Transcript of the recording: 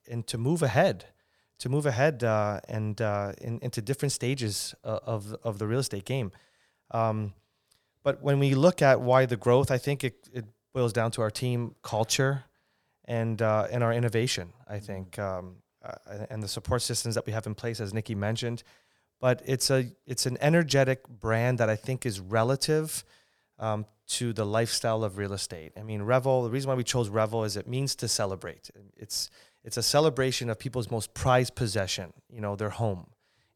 and to move ahead, to move ahead uh, and uh, in, into different stages of of the real estate game. Um, but when we look at why the growth, I think it. it Boils down to our team culture, and uh, and our innovation. I mm-hmm. think, um, uh, and the support systems that we have in place, as Nikki mentioned. But it's a it's an energetic brand that I think is relative um, to the lifestyle of real estate. I mean, Revel. The reason why we chose Revel is it means to celebrate. It's it's a celebration of people's most prized possession. You know, their home,